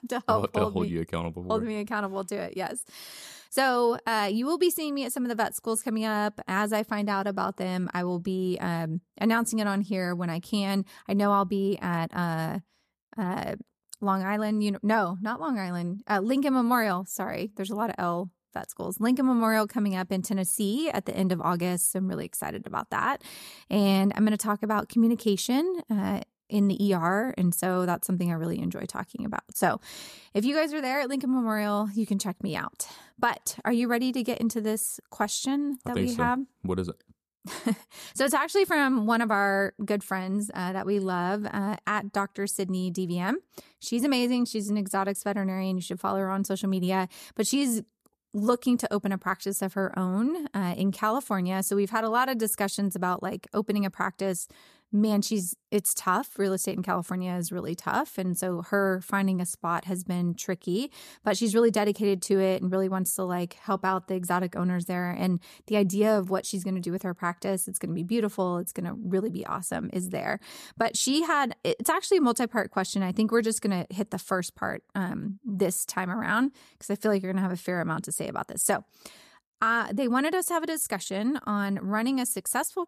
to I'll, hold, I'll hold me, you accountable. For. Hold me accountable to it. Yes. So, uh, you will be seeing me at some of the vet schools coming up. As I find out about them, I will be um, announcing it on here when I can. I know I'll be at uh, uh, Long Island, you know, no, not Long Island, uh, Lincoln Memorial. Sorry, there's a lot of L vet schools. Lincoln Memorial coming up in Tennessee at the end of August. So I'm really excited about that. And I'm going to talk about communication. Uh, in the ER. And so that's something I really enjoy talking about. So if you guys are there at Lincoln Memorial, you can check me out. But are you ready to get into this question that I think we so. have? What is it? so it's actually from one of our good friends uh, that we love uh, at Dr. Sydney DVM. She's amazing. She's an exotics veterinarian. You should follow her on social media. But she's looking to open a practice of her own uh, in California. So we've had a lot of discussions about like opening a practice. Man, she's it's tough. Real estate in California is really tough and so her finding a spot has been tricky, but she's really dedicated to it and really wants to like help out the exotic owners there and the idea of what she's going to do with her practice, it's going to be beautiful. It's going to really be awesome is there. But she had it's actually a multi-part question. I think we're just going to hit the first part um this time around because I feel like you're going to have a fair amount to say about this. So, uh, they wanted us to have a discussion on running a successful